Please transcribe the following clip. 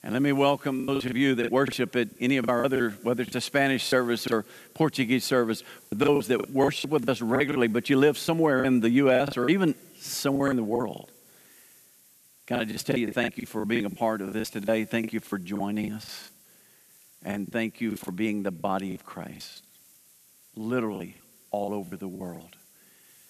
And let me welcome those of you that worship at any of our other, whether it's a Spanish service or Portuguese service, or those that worship with us regularly, but you live somewhere in the U.S. or even somewhere in the world. Can I just tell you thank you for being a part of this today? Thank you for joining us. And thank you for being the body of Christ, literally all over the world.